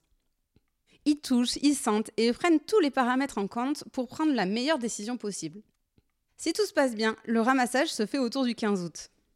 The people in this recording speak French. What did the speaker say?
Ils touchent, ils sentent et prennent tous les paramètres en compte pour prendre la meilleure décision possible. Si tout se passe bien, le ramassage se fait autour du 15 août.